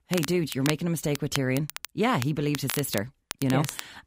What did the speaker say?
Hey dude, you're making a mistake with Tyrion. Yeah, he believed his sister, you know? Yes.